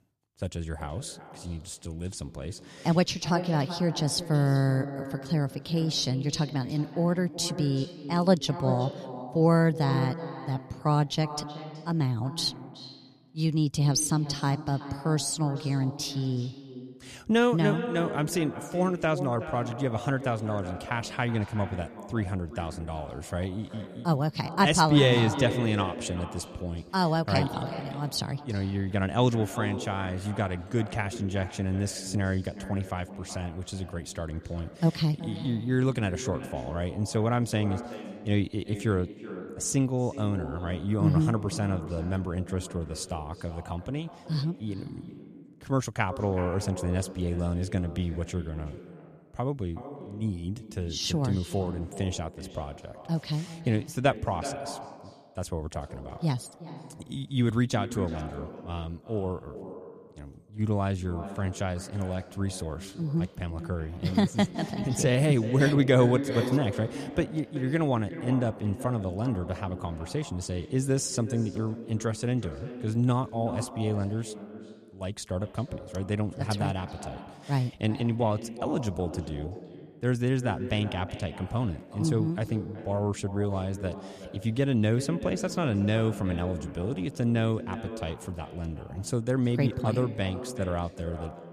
such as your house, because you need to still live someplace. And what you're talking about here, just for for clarification, you're talking about in order to be eligible for that. That project amount, you need to have some type of personal guarantee. No, no, no. no. I'm saying four hundred thousand dollars project. You have a hundred thousand dollars in cash. How are you going to come up with that three hundred thousand dollars? Right? Oh, okay. I'd SBA is definitely an option at this point. Oh, okay. Right? I'm you now. I'm sorry. You know, you're, you have got an eligible franchise. You've got a good cash injection. In this scenario, you've got twenty five percent, which is a great starting point. Okay. You're looking at a shortfall, right? And so, what I'm saying is, you know, if you're a A single owner, right? You own Mm one hundred percent of the member interest or the stock of the company. Uh You know, commercial capital or essentially an SBA loan is going to be what you are going to probably need to to to move forward and finish out this project. Okay, you know, so that process—that's what we're talking about. Yes, you you would reach out to a lender um, or you know utilize your franchise intellect resource mm-hmm. like pamela curry and, and say hey where do we go what's, what's next right but you, you're going to want to end up in front of a lender to have a conversation to say is this something that you're interested in doing because not all sba lenders like startup companies right they don't That's have right. that appetite right and, and while it's eligible to do there's, there's that bank appetite component. And mm-hmm. so I think borrowers should realize that if you get a no someplace, that's not a no from an eligibility, it's a no appetite for that lender. And so there may great be point. other banks that are out there that